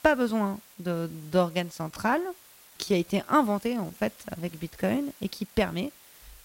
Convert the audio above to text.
pas besoin d'organes central qui a été inventé en fait avec Bitcoin et qui permet